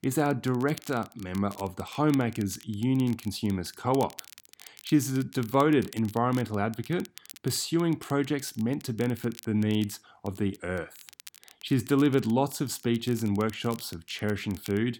is our director member of the Homemakers Union Consumers Co op. She is a devoted environmental advocate, pursuing projects meant to benefit the needs of the earth. She's delivered lots of speeches and workshops of cherishing food.